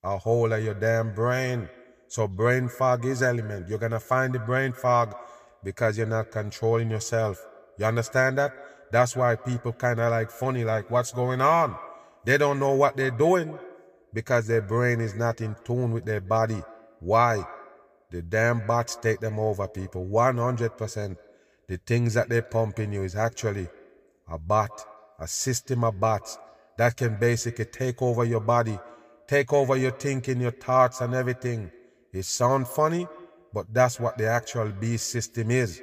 a hold of your damn brain. So, brain fog is element, you're gonna find the brain fog because you're not controlling yourself. You understand that? That's why people kind of like funny, like, What's going on? They don't know what they're doing. Because their brain is not in tune with their body. Why? The damn bots take them over people. 100%. The things that they're pumping you is actually a bot, a system of bots that can basically take over your body, take over your thinking, your thoughts, and everything. It sounds funny, but that's what the actual beast system is